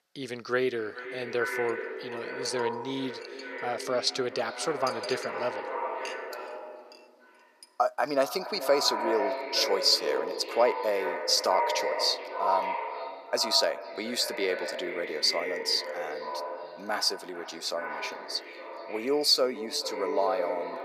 even greater? And therefore, you know, is there a need uh, for us to adapt, sort of, on a different level? I mean, I think we face a real choice here, and it's quite a stark choice. Um, as you say, we used to be able to do radio silence and massively reduce our emissions. We also used to rely on